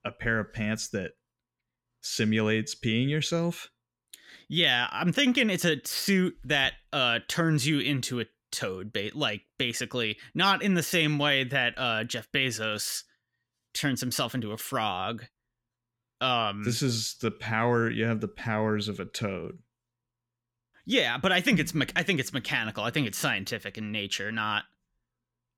a pair of pants that, simulates peeing yourself. Yeah, I'm thinking it's a suit that uh turns you into a toad, bait, like basically not in the same way that uh Jeff Bezos turns himself into a frog. Um, this is the power you have—the powers of a toad. Yeah, but I think it's me- I think it's mechanical. I think it's scientific in nature. Not,